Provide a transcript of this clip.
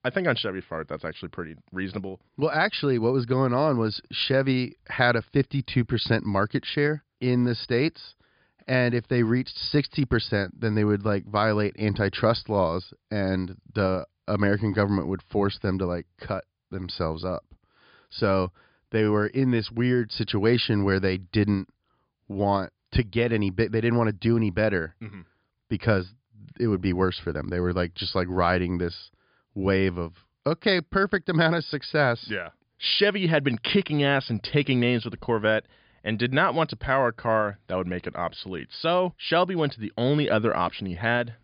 I think on Chevy's part, that's actually pretty reasonable. Well, actually, what was going on was Chevy had a fifty two percent market share in the states, and if they reached sixty percent, then they would like violate antitrust laws, and the American government would force them to like cut themselves up. So, they were in this weird situation where they didn't want to get any be- They didn't want to do any better mm-hmm. because it would be worse for them. They were like just like riding this wave of, okay, perfect amount of success. Yeah. Chevy had been kicking ass and taking names with the Corvette and did not want to power a car that would make it obsolete. So Shelby went to the only other option he had,